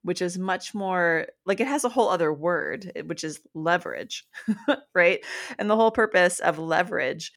which is much more like it has a whole other word, which is leverage, right? And the whole purpose of leverage